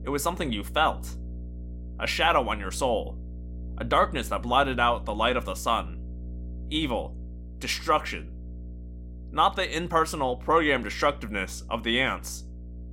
it was something you felt a shadow on your soul a darkness that blotted out the light of the sun evil destruction not the impersonal program destructiveness of the ants